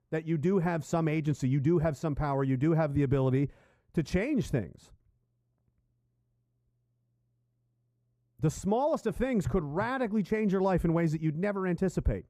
that you do have some agency. You do have some power. You do have the ability to change things. The smallest of things could radically change your life in ways that you'd never anticipate.